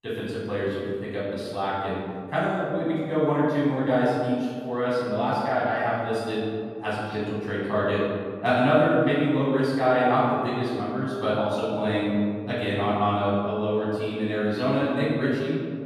defensive players who can pick up the slack and kind of we, we can go one or two more guys each for us and the last guy i have listed as a potential trade target uh, another maybe low risk guy not the biggest numbers but also playing again on, on a, a lower team in arizona nick ritchie